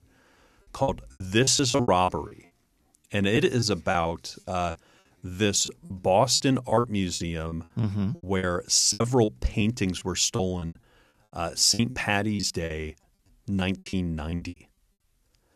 called This is a Robbery. And it is about uh, this Boston Art Museum mm-hmm. where several paintings were stolen uh, St. Patty's Day,